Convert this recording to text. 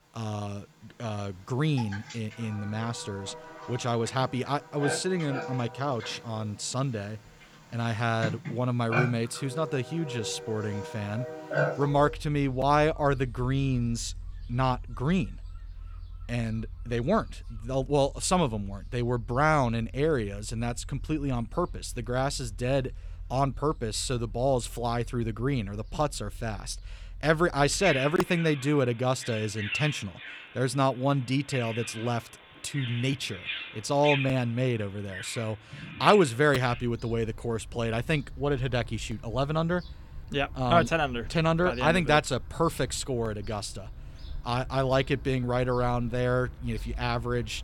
Uh, uh, green in, in the masters, which I was happy. I, I was sitting in, on my couch on Sunday, and I had one of my roommates, who's not the hugest sporting fan, remark to me, Why are the greens not green? And they weren't. They'll, well, some of them weren't. They were brown in areas, and that's completely on purpose. The grass is dead on purpose so the balls fly through the green or the putts are fast. Every I said everything they do at Augusta is intentional. There's not one detail that's left to nature. It's all man-made over there. So I was very happy with the way the course played. I think, what did Hideki shoot, 11 under? Yeah, um, all right, 10 under. 10 under? I think that's the- a perfect score at Augusta. I, I like it being right around there. You know, if you average